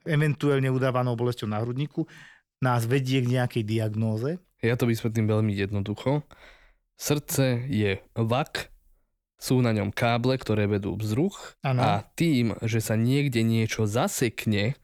eventuálne udávanou bolesťou na hrudniku, nás vedie k nejakej diagnóze. Ja to vysvetlím veľmi jednoducho. Srdce je vak, sú na ňom káble, ktoré vedú vzruch ano. a tým, že sa niekde niečo zasekne,